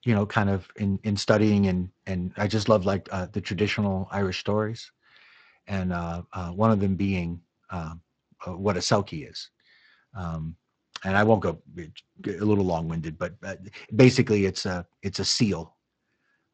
you know kind of in in studying and, and i just love like uh, the traditional irish stories and uh, uh, one of them being uh, uh, what a selkie is. Um, and I won't go it's, it's a little long-winded, but, but basically it's a, it's a seal.